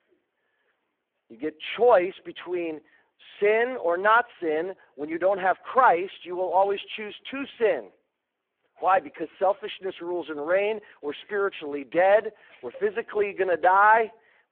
You get choice between sin or not sin. When you don't have Christ, you will always choose to sin. Why? Because selfishness rules and reign. We're spiritually dead, we're physically gonna die.